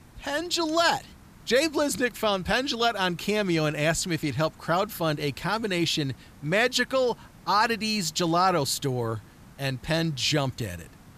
Penn Gillette. Jay Bliznick found Penn Gillette on Cameo and asked him if he'd help crowdfund a combination magical oddities gelato store, and Penn jumped at it.